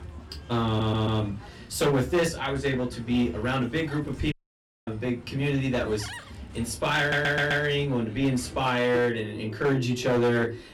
Um, so with this, I was able to be around a big group of people have a big community that was inspiring, wanted to be inspired and encourage each other,